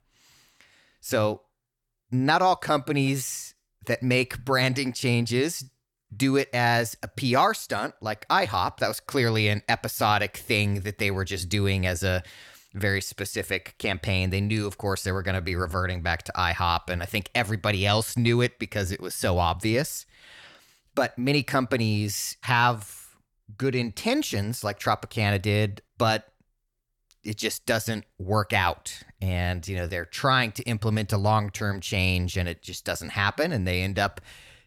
So, not all companies that make branding changes do it as a PR stunt, like IHOP. That was clearly an episodic thing that they were just doing as a. Very specific campaign. They knew, of course, they were going to be reverting back to IHOP. And I think everybody else knew it because it was so obvious. But many companies have good intentions, like Tropicana did, but it just doesn't work out. And, you know, they're trying to implement a long term change and it just doesn't happen. And they end up